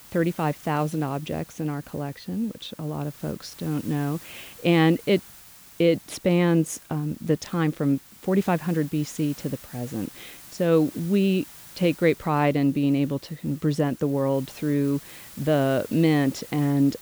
thirty-five thousand objects in our collection, which a lot of folks don't know, and it it spans um, the time from forty-five hundred B.C. to the present. So we. Take great pride in being able to present the world through the Mint. And